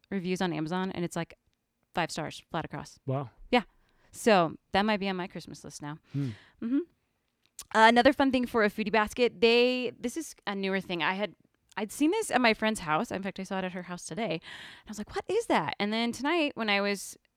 reviews on amazon and it's like five stars flat across wow yeah so that might be on my christmas list now hmm. mm-hmm. uh, another fun thing for a foodie basket they this is a newer thing i had i'd seen this at my friend's house in fact i saw it at her house today and i was like what is that and then tonight when i was